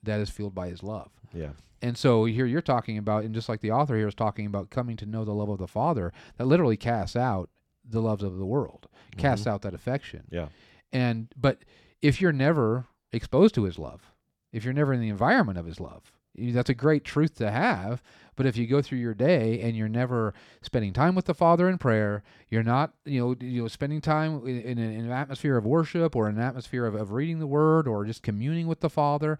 that is fueled by His love. Yeah. And so here you're talking about, and just like the author here is talking about coming to know the love of the Father that literally casts out the loves of the world, casts mm-hmm. out that affection. Yeah. And but if you're never exposed to His love, if you're never in the environment of His love that's a great truth to have but if you go through your day and you're never spending time with the father in prayer you're not you know you know spending time in an atmosphere of worship or an atmosphere of, of reading the word or just communing with the father